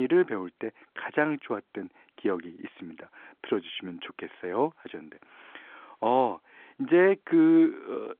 배울 때 가장 좋았던 기억이 있습니다. 들어주시면 좋겠어요. 하셨는데, 어, 이제 그, 어.